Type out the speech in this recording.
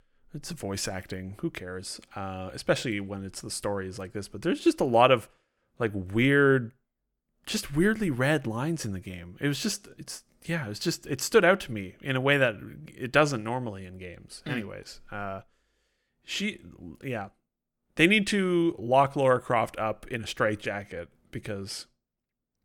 it's voice acting who cares uh, especially when it's the stories like this but there's just a lot of like weird just weirdly red lines in the game it was just it's yeah it was just it stood out to me in a way that it doesn't normally in games mm. anyways uh she yeah, they need to lock Laura Croft up in a straitjacket because